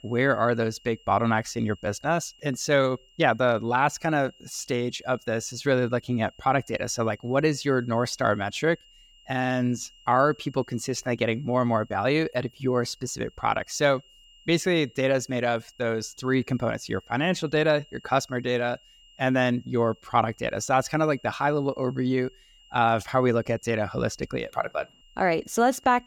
where are those big bottlenecks in your business? And so, yeah, the last kind of stage of this is really looking at product data. So, like, what is your North Star metric? And are people consistently getting more and more value out of your specific product? So basically, data is made of those three components your financial data, your customer data, and then your product data. So that's kind of like the high level overview of how we look at data holistically at ProductBud. All right. So let's back